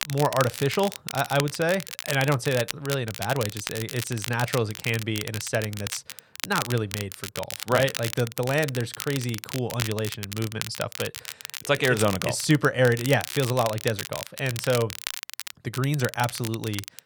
more artificial, I-, I would say. And I don't say that really in a bad way. It's just it's as natural as it can be in a setting that's not really made for golf, right? right? Like the, the land, there's crazy cool undulation and movement and stuff. But it's like Arizona it's, golf. It's super arid. Yeah, it feels a lot like desert golf. And so, the greens are absolutely